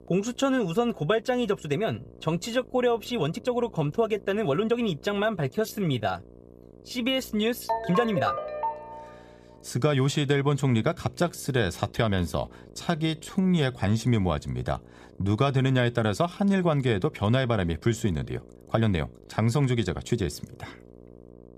공수처는 우선 고발장이 접수되면 정치적 고려 없이 원칙적으로 검토하겠다는 원론적인 입장만 밝혔습니다. CBS 뉴스 김자입니다. 스가 요시히데 일본 총리가 갑작스레 사퇴하면서 차기 총리의 관심이 모아집니다. 누가 되느냐에 따라서 한일 관계에도 변화의 바람이 불수 있는데요. 관련 내용 장성주 기자가 취재했습니다.